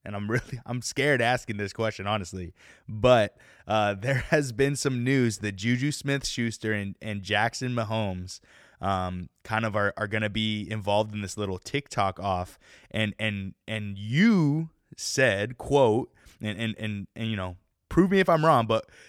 and I'm really, I'm scared asking this question, honestly, but, uh, there has been some news that Juju Smith Schuster and, and Jackson Mahomes, um, kind of are, are going to be involved in this little TikTok off and, and, and you said quote and, and and and you know prove me if i'm wrong but